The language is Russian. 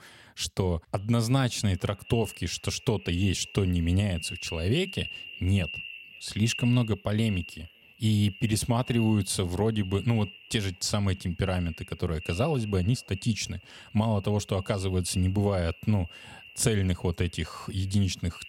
что однозначной трактовки, что что-то есть, что не меняется в человеке, нет. Слишком много полемики. И пересматриваются вроде бы, ну, вот те же самые темпераменты, которые, казалось бы, они статичны. Мало того, что, оказывается, не бывает, ну, цельных вот этих единичных